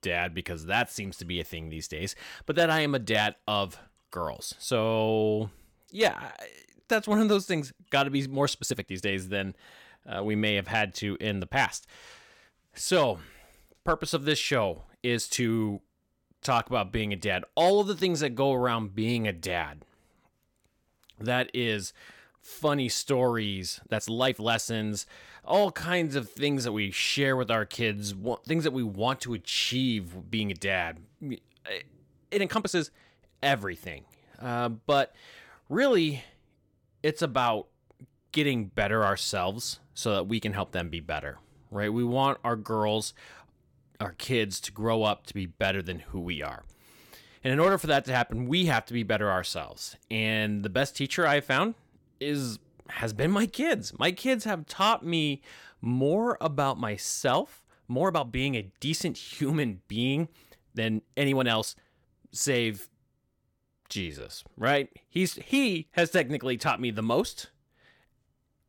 dad, because that seems to be a thing these days, but that I am a dad of girls. So. Yeah, that's one of those things got to be more specific these days than uh, we may have had to in the past. So, purpose of this show is to talk about being a dad. All of the things that go around being a dad. That is funny stories, that's life lessons, all kinds of things that we share with our kids, things that we want to achieve being a dad. It encompasses everything. Uh, but really, it's about getting better ourselves so that we can help them be better, right? We want our girls, our kids, to grow up to be better than who we are. And in order for that to happen, we have to be better ourselves. And the best teacher I found is has been my kids. My kids have taught me more about myself, more about being a decent human being, than anyone else save. Jesus, right? He's he has technically taught me the most.